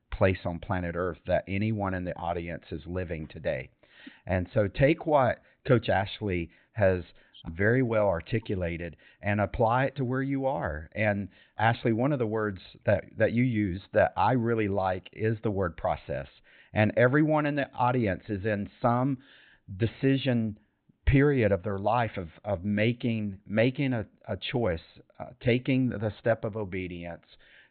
place on planet earth that anyone in the audience is living today and so take what coach ashley has very well articulated and apply it to where you are and ashley one of the words that that you use that i really like is the word process and everyone in the audience is in some decision period of their life of of making making a, a choice uh, taking the step of obedience